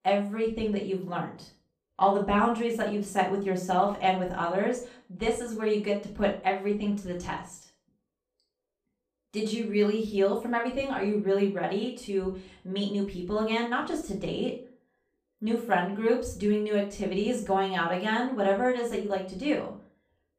everything that you've learned, all the boundaries that you've set with yourself and with others. This is where you get to put everything to the test. Did you really heal from everything? Are you really ready to meet new people again? Not just to date, new friend groups, doing new activities, going out again, whatever it is that you like to do.